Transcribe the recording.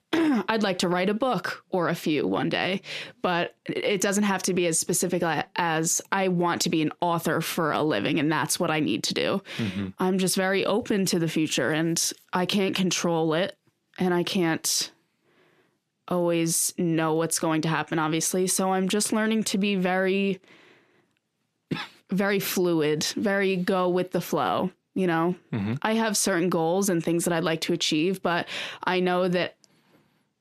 I'd like to write a book or a few one day, but it doesn't have to be as specific as I want to be an author for a living and that's what I need to do. Mm-hmm. I'm just very open to the future and I can't control it and I can't always know what's going to happen, obviously. So I'm just learning to be very very fluid very go with the flow you know mm-hmm. i have certain goals and things that i'd like to achieve but i know that